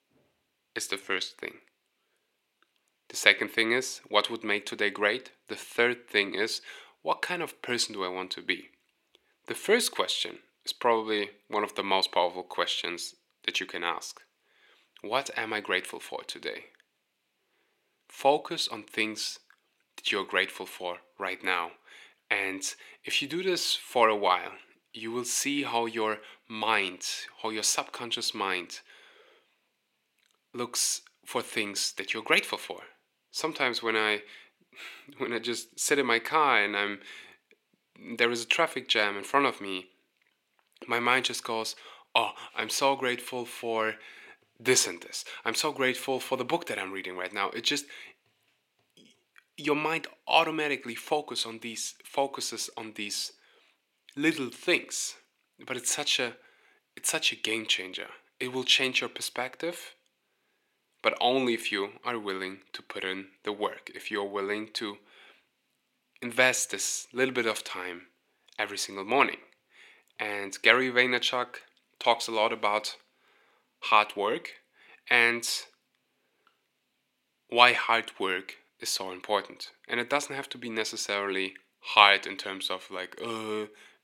Is the first thing. The second thing is, what would make today great? The third thing is, what kind of person do I want to be? The first question is probably one of the most powerful questions that you can ask. What am I grateful for today? Focus on things that you're grateful for right now. And if you do this for a while, you will see how your mind, how your subconscious mind looks for things that you're grateful for. Sometimes when I when I just sit in my car and I'm there is a traffic jam in front of me, my mind just goes, "Oh, I'm so grateful for this and this. I'm so grateful for the book that I'm reading right now. It just your mind automatically focuses on these focuses on these little things, but it's such a it's such a game changer. It will change your perspective, but only if you are willing to put in the work. If you are willing to invest this little bit of time every single morning, and Gary Vaynerchuk talks a lot about. Hard work and why hard work is so important. And it doesn't have to be necessarily hard in terms of like, uh,